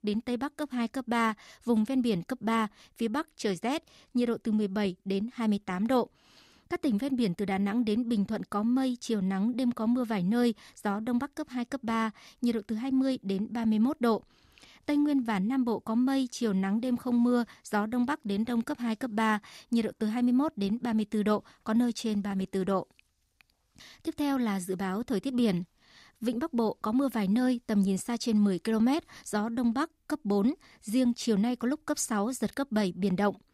đến tây bắc cấp 2 cấp 3, vùng ven biển cấp 3, phía Bắc trời rét, nhiệt độ từ 17 đến 28 độ. Các tỉnh ven biển từ Đà Nẵng đến Bình Thuận có mây, chiều nắng, đêm có mưa vài nơi, gió đông bắc cấp 2 cấp 3, nhiệt độ từ 20 đến 31 độ. Tây Nguyên và Nam Bộ có mây, chiều nắng đêm không mưa, gió đông bắc đến đông cấp 2, cấp 3, nhiệt độ từ 21 đến 34 độ, có nơi trên 34 độ. Tiếp theo là dự báo thời tiết biển. Vịnh Bắc Bộ có mưa vài nơi, tầm nhìn xa trên 10 km, gió đông bắc cấp 4, riêng chiều nay có lúc cấp 6, giật cấp 7, biển động.